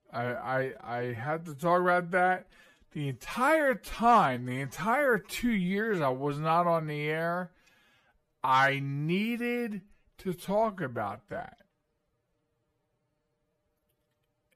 I I, I had to talk about that. The entire time, the entire two years I was not on the air. I needed to talk about that.